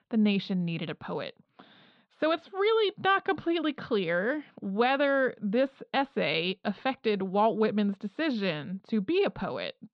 the nation needed a poet. So it's really not completely clear whether this essay affected Walt Whitman's decision to be a poet.